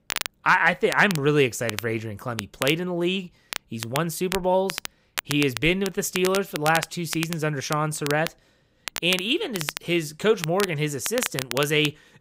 I, I th- I'm think i really excited for Adrian Clem. He played in the league, he's won Super Bowls, he has been with the Steelers for the last two seasons under Sean Soret. And even his, his coach Morgan, his assistant, was a